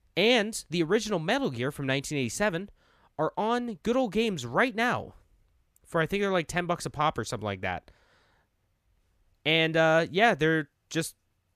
and the original metal gear from 1987 are on good old games right now for i think they're like 10 bucks a pop or something like that and uh, yeah they're just